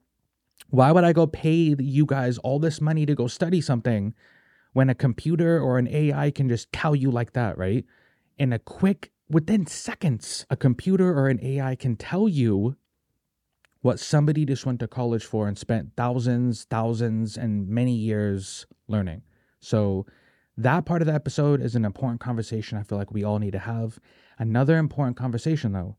Why would I go pay you guys all this money to go study something? When a computer or an AI can just tell you like that, right? In a quick within seconds, a computer or an AI can tell you what somebody just went to college for and spent thousands, thousands, and many years learning. So that part of the episode is an important conversation. I feel like we all need to have. Another important conversation, though,